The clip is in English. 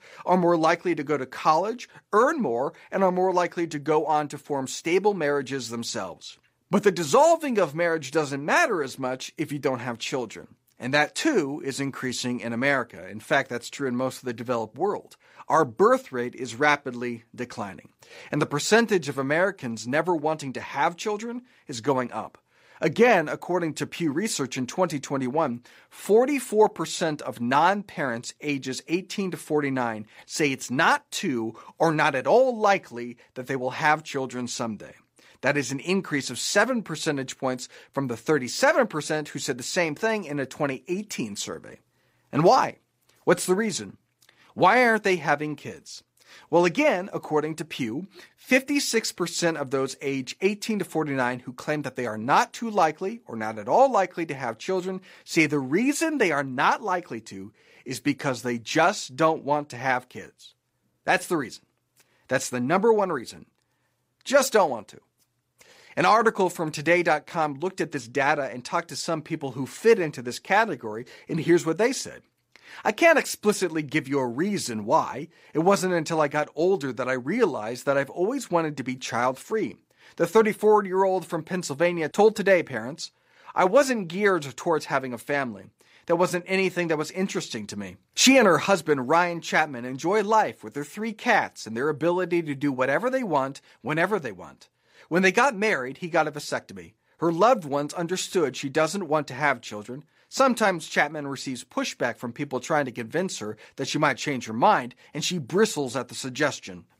are more likely to go to college, earn more, and are more likely to go on to form stable marriages themselves. But the dissolving of marriage doesn't matter as much if you don't have children. And that too is increasing in America. In fact, that's true in most of the developed world. Our birth rate is rapidly declining. And the percentage of Americans never wanting to have children is going up. Again, according to Pew Research in 2021, 44% of non-parents ages 18 to 49 say it's not too or not at all likely that they will have children someday. That is an increase of seven percentage points from the 37% who said the same thing in a 2018 survey. And why? What's the reason? Why aren't they having kids? Well, again, according to Pew, 56% of those age 18 to 49 who claim that they are not too likely or not at all likely to have children say the reason they are not likely to is because they just don't want to have kids. That's the reason. That's the number one reason. Just don't want to. An article from today.com looked at this data and talked to some people who fit into this category and here's what they said. I can't explicitly give you a reason why. It wasn't until I got older that I realized that I've always wanted to be child-free. The 34-year-old from Pennsylvania told Today Parents, "I wasn't geared towards having a family. There wasn't anything that was interesting to me." She and her husband Ryan Chapman enjoy life with their three cats and their ability to do whatever they want whenever they want. When they got married, he got a vasectomy. Her loved ones understood she doesn't want to have children. Sometimes Chapman receives pushback from people trying to convince her that she might change her mind, and she bristles at the suggestion.